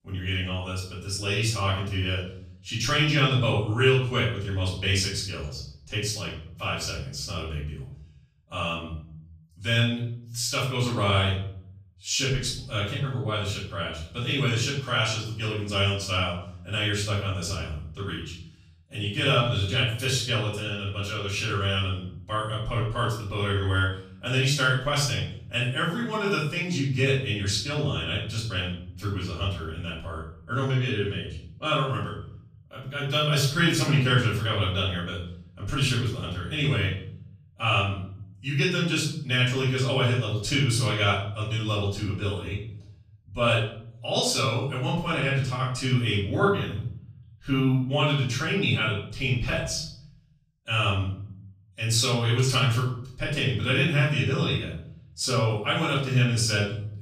when you're getting all this, but this lady's talking to you. She trains you on the boat real quick with your most basic skills. It takes like five seconds. It's not a big deal. Um, then stuff goes awry. Ship, I exp- uh, can't remember why the ship crashed, but anyway, the ship crashes the Gilligan's Island style. And now you're stuck on this island, the Reach. And you get up, and there's a giant fish skeleton and a bunch of other shit around and bar- uh, parts of the boat everywhere. And then you start questing. And every one of the things you get in your skill line, I just ran. Through was a hunter in that part, or no? Maybe I did a mage. Well, I don't remember. I've, I've done. I created so many characters, I forgot what I've done here. But I'm pretty sure it was the hunter. Anyway, um, you get them just naturally because oh, I hit level two, so I got a new level two ability. But also, at one point, I had to talk to a worgen who wanted to train me how to tame pets. Um, and so it was time for pet taming, but I didn't have the ability yet. So I went up to him and said.